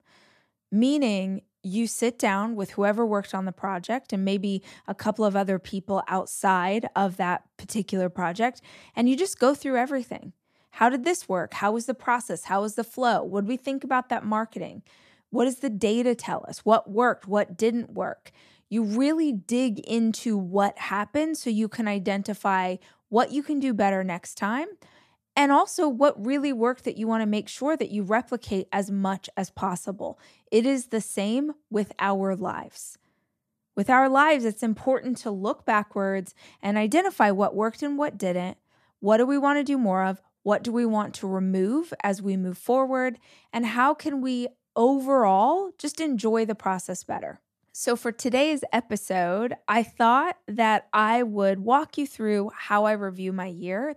meaning, you sit down with whoever worked on the project and maybe a couple of other people outside of that particular project, and you just go through everything. How did this work? How was the process? How was the flow? What did we think about that marketing? What does the data tell us? What worked? What didn't work? You really dig into what happened so you can identify what you can do better next time. And also, what really worked that you want to make sure that you replicate as much as possible? It is the same with our lives. With our lives, it's important to look backwards and identify what worked and what didn't. What do we want to do more of? What do we want to remove as we move forward? And how can we overall just enjoy the process better? So, for today's episode, I thought that I would walk you through how I review my year.